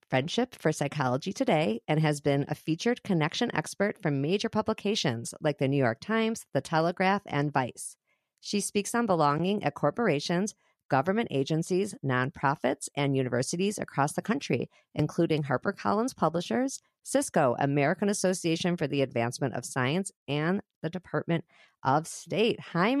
Friendship for Psychology today and has been a featured connection expert for major publications like the New York Times, The Telegraph and Vice. She speaks on belonging at corporations, government agencies, nonprofits and universities across the country, including HarperCollins Publishers, Cisco, American Association for the Advancement of Science and the Department of State. Hi